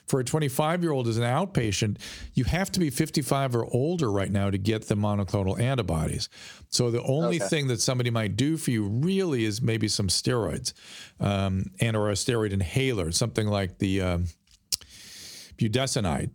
for a 25 year old as an outpatient you have to be 55 or older right now to get the monoclonal antibodies so the only okay. thing that somebody might do for you really is maybe some steroids um, and or a steroid inhaler something like the um, Budesonide.